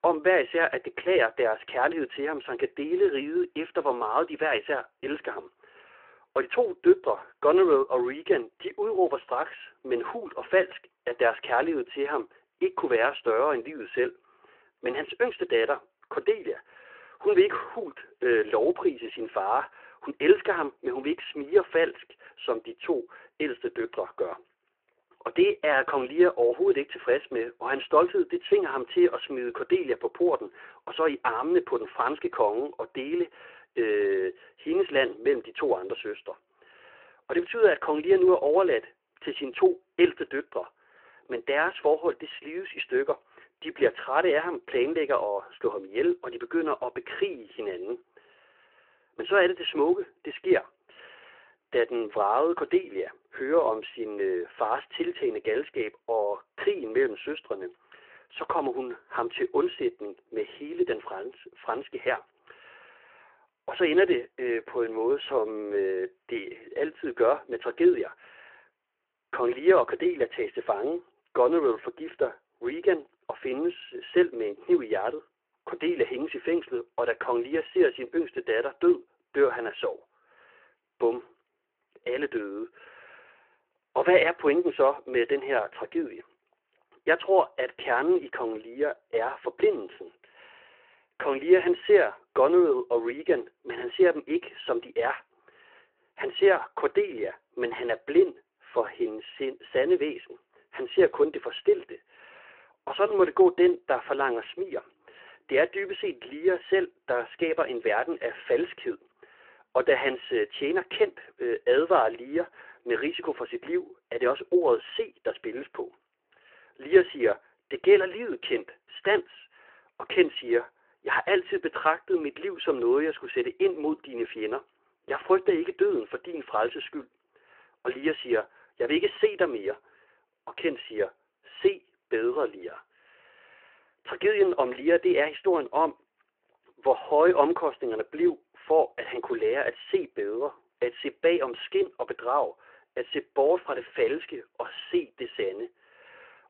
om hver især at deklare deres kærlighed til ham, så han kan dele riget efter, hvor meget de hver især elsker ham. Og de to døtre, Goneril og Regan, de udråber straks, men hult og falsk, at deres kærlighed til ham ikke kunne være større end livet selv. Men hans yngste datter, Cordelia, hun vil ikke hult øh, lovprise sin far. Hun elsker ham, men hun vil ikke smige falsk, som de to ældste døtre gør. Og det er kong overhovedet ikke tilfreds med, og hans stolthed det tvinger ham til at smide Cordelia på porten, og så i armene på den franske konge og dele øh, hendes land mellem de to andre søstre. Og det betyder, at kong nu er overladt til sine to ældste døtre men deres forhold, det slides i stykker. De bliver trætte af ham, planlægger at slå ham ihjel, og de begynder at bekrige hinanden. Men så er det det smukke, det sker. Da den vragede Cordelia hører om sin øh, fars tiltagende galskab og krigen mellem søstrene, så kommer hun ham til undsætning med hele den frans, franske her. Og så ender det øh, på en måde, som øh, det altid gør med tragedier. Kong og Cordelia tages til fange, Goneril forgifter Regan og findes selv med en kniv i hjertet. Cordelia hænges i fængslet, og da kong Lia ser sin yngste datter død, dør han af sorg. Bum. Alle døde. Og hvad er pointen så med den her tragedie? Jeg tror, at kernen i kong Lear er forblindelsen. Kong Lia, han ser Goneril og Regan, men han ser dem ikke, som de er. Han ser Cordelia, men han er blind for hendes sande væsen. Han ser kun det forstilte. Og sådan må det gå den, der forlanger smier. Det er dybest set Lier selv, der skaber en verden af falskhed. Og da hans tjener Kent advarer Lier med risiko for sit liv, er det også ordet se, der spilles på. Lier siger, det gælder livet, kendt Stands. Og Kent siger, jeg har altid betragtet mit liv som noget, jeg skulle sætte ind mod dine fjender. Jeg frygter ikke døden for din frelses skyld. Og Lier siger, jeg vil ikke se dig mere og Ken siger, se bedre lier. Tragedien om Lia, det er historien om, hvor høje omkostningerne blev for, at han kunne lære at se bedre, at se bag om skin og bedrag, at se bort fra det falske og se det sande.